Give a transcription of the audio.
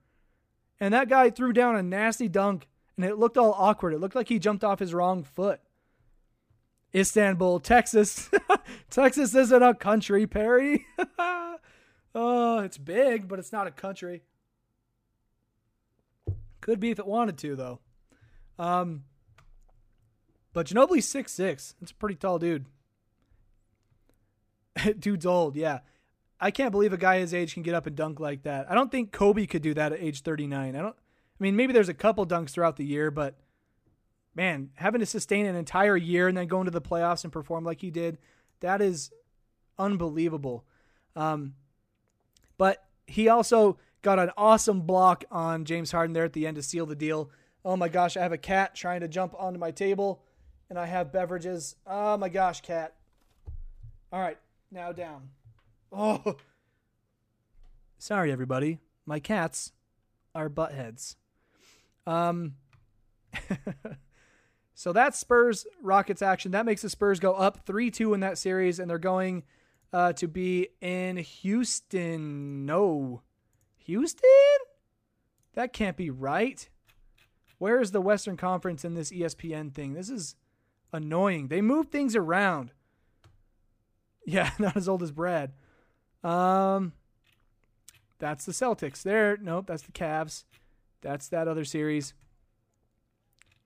And that guy threw down a nasty dunk, and it looked all awkward. It looked like he jumped off his wrong foot. Istanbul, Texas. Texas isn't a country, Perry. oh, it's big, but it's not a country. Could be if it wanted to, though. Um. But six 6'6. That's a pretty tall dude. Dude's old, yeah. I can't believe a guy his age can get up and dunk like that. I don't think Kobe could do that at age 39. I don't I mean, maybe there's a couple dunks throughout the year, but man, having to sustain an entire year and then go into the playoffs and perform like he did, that is unbelievable. Um, but he also got an awesome block on James Harden there at the end to seal the deal. Oh my gosh, I have a cat trying to jump onto my table and I have beverages. Oh my gosh, cat. All right, now down. Oh. Sorry everybody. My cats are buttheads. Um So that Spurs rocket's action, that makes the Spurs go up 3-2 in that series and they're going uh, to be in Houston. No. Houston? That can't be right. Where is the Western Conference in this ESPN thing? This is Annoying. They move things around. Yeah, not as old as Brad. Um, that's the Celtics. There, nope, that's the Cavs. That's that other series.